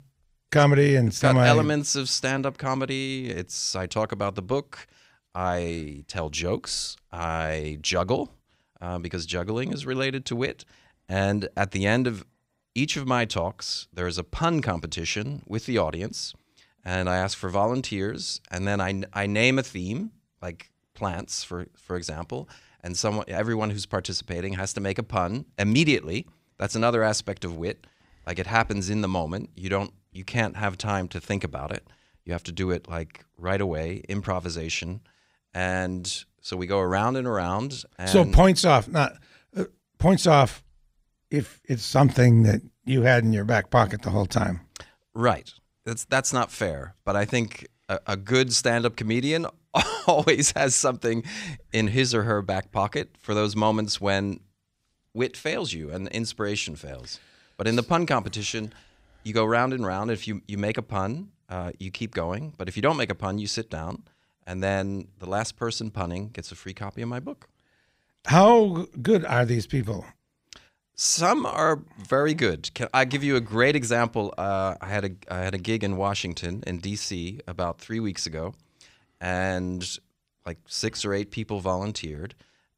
comedy, and semi- elements of stand up comedy. It's I talk about the book. I tell jokes. I juggle. Uh, because juggling is related to wit, and at the end of each of my talks, there is a pun competition with the audience and I ask for volunteers and then i I name a theme like plants for for example, and someone everyone who's participating has to make a pun immediately that 's another aspect of wit like it happens in the moment you don 't you can 't have time to think about it. you have to do it like right away improvisation and so we go around and around. And so, points off, not, uh, points off, if it's something that you had in your back pocket the whole time. Right. That's, that's not fair. But I think a, a good stand up comedian always has something in his or her back pocket for those moments when wit fails you and inspiration fails. But in the pun competition, you go round and round. If you, you make a pun, uh, you keep going. But if you don't make a pun, you sit down. And then the last person punning gets a free copy of my book. How good are these people?: Some are very good. Can I give you a great example. Uh, I, had a, I had a gig in Washington in D.C. about three weeks ago, and like six or eight people volunteered,